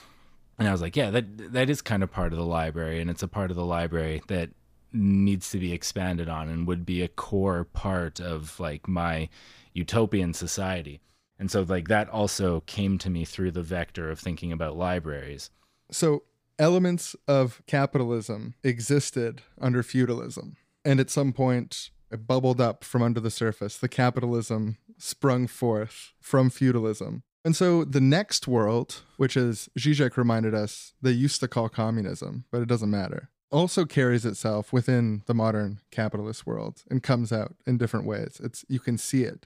And I was like, yeah, that that is kind of part of the library and it's a part of the library that needs to be expanded on and would be a core part of like my utopian society. And so like that also came to me through the vector of thinking about libraries. So elements of capitalism existed under feudalism. And at some point it bubbled up from under the surface. The capitalism sprung forth from feudalism, and so the next world, which is Žižek reminded us, they used to call communism, but it doesn't matter. Also carries itself within the modern capitalist world and comes out in different ways. It's you can see it.